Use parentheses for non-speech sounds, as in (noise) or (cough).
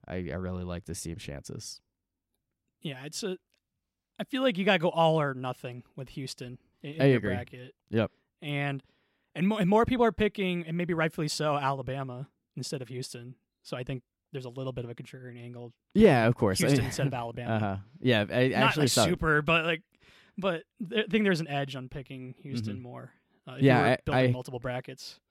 I, I really like this team' chances. Yeah, it's a. I feel like you got to go all or nothing with Houston. in, in I your agree. bracket. Yep. And and, mo- and more people are picking, and maybe rightfully so, Alabama instead of Houston. So I think there's a little bit of a contributing angle. Yeah, of course, Houston I mean, (laughs) instead of Alabama. Uh-huh. Yeah, I actually, not like thought- super, but like. But I think there's an edge on picking Houston mm-hmm. more. Uh, yeah, building I, I, multiple brackets.